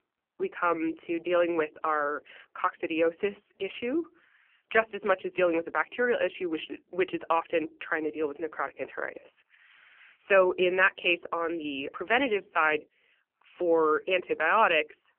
we come to dealing with our coccidiosis issue. Just as much as dealing with a bacterial issue, which which is often trying to deal with necrotic enteritis. So in that case, on the preventative side for antibiotics,